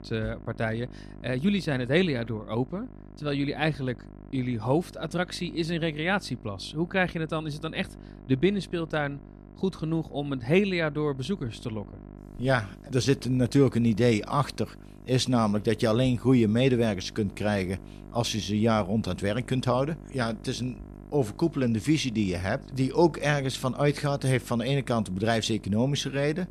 uh, partijen. Uh, jullie zijn het hele jaar door open, terwijl jullie eigenlijk... Jullie hoofdattractie is een recreatieplas. Hoe krijg je het dan? Is het dan echt de binnenspeeltuin goed genoeg om het hele jaar door bezoekers te lokken? Ja, er zit een, natuurlijk een idee achter. Is namelijk dat je alleen goede medewerkers kunt krijgen als je ze jaar rond aan het werk kunt houden. Ja, het is een. Overkoepelende visie die je hebt, die ook ergens van uitgaat, heeft van de ene kant een bedrijfseconomische reden,